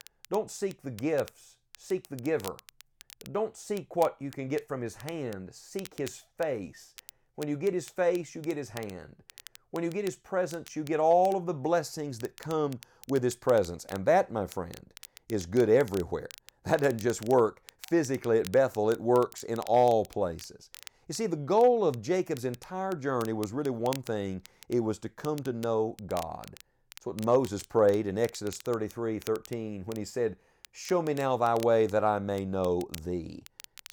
Don't seek the gifts, seek the giver. Don't seek what you can get from His hand, seek His face. When you get His face, you get His hand. When you get His presence, you get all of the blessings that come with His presence. And that, my friend, is good everywhere. That doesn't just work physically at Bethel, it works in all places. You see, the goal of Jacob's entire journey was really one thing. It was to come to know God. It's what Moses prayed in Exodus 33, 13, when he said, Show me now thy way that I may know thee.